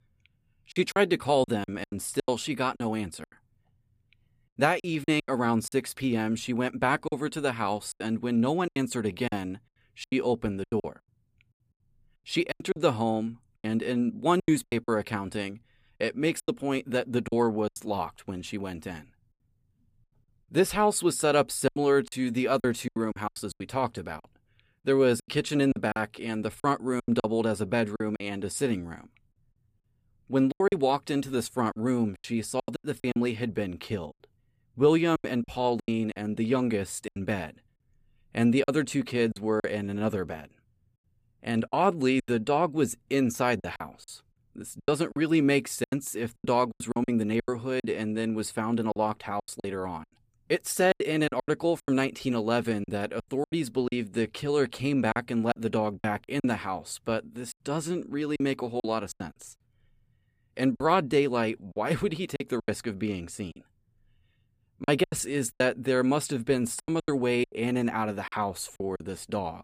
She tried to call them and still she got no answer. That evening, around 6 p.m., she went back over to the house and when no one answered again, she opened the door. She entered the home and, in one newspaper accounting, it makes the point that the door was locked when she went in. This house was set up similar to the other two room houses we talked about. There was a kitchen in the back, and the front room doubled as a bedroom and a sitting room. When Lori walked into this front room, she saw that the family had been killed William and Pauline and the youngest in bed, and the other two kids were in another bed. And oddly, the dog was inside the house. This doesn't really make sense if the dog was roaming the neighborhood and then was found in a locked house later on. It said in an article from 1911 that authorities believed the killer came back and let the dog back in the house, but this doesn't really make a whole lot of sense. In broad daylight, why would he take the risk of being seen? My guess is that there must have been some other way in and out of the house for this